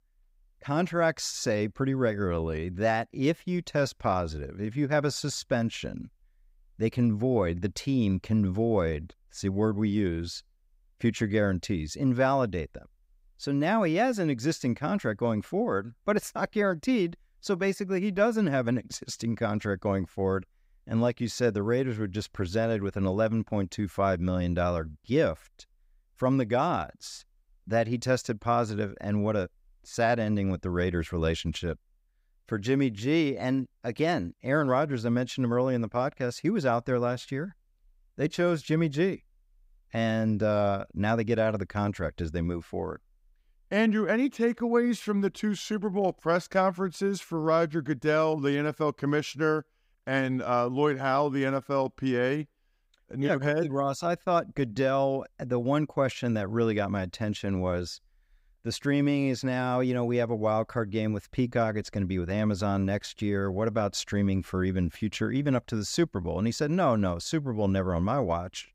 contracts say pretty regularly that if you test positive if you have a suspension they can void the team can void it's the word we use future guarantees invalidate them so now he has an existing contract going forward but it's not guaranteed so basically he doesn't have an existing contract going forward and like you said the raiders were just presented with an $11.25 million gift from the gods that he tested positive and what a sad ending with the raiders relationship for jimmy g and again aaron rodgers i mentioned him early in the podcast he was out there last year they chose jimmy g and uh, now they get out of the contract as they move forward. andrew any takeaways from the two super bowl press conferences for roger goodell the nfl commissioner and uh, lloyd howell the nfl pa New yeah, head? ross i thought goodell the one question that really got my attention was. The streaming is now, you know, we have a wild wildcard game with Peacock. It's going to be with Amazon next year. What about streaming for even future, even up to the Super Bowl? And he said, no, no, Super Bowl never on my watch,